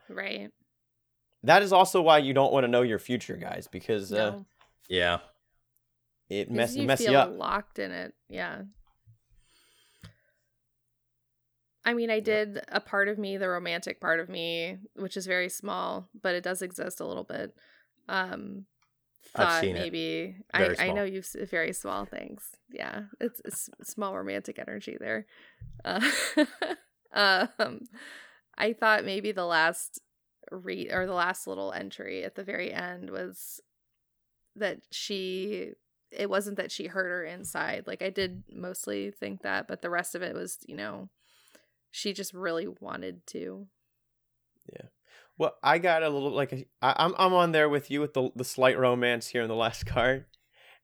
right that is also why you don't want to know your future guys because no. uh, yeah it mess, you, mess feel you up locked in it yeah i mean i did yep. a part of me the romantic part of me which is very small but it does exist a little bit um thought I've seen maybe it. I, I know you've seen very small things yeah it's small romantic energy there uh, um i thought maybe the last Re- or the last little entry at the very end was that she it wasn't that she hurt her inside like I did mostly think that, but the rest of it was you know she just really wanted to yeah well, I got a little like'm I'm, I'm on there with you with the the slight romance here in the last card,